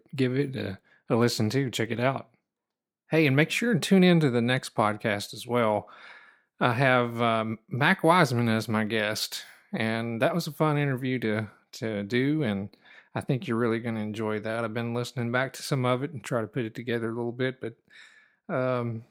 give it a, a listen to check it out hey and make sure to tune in to the next podcast as well I have um, Mac Wiseman as my guest, and that was a fun interview to to do. And I think you're really going to enjoy that. I've been listening back to some of it and try to put it together a little bit, but um,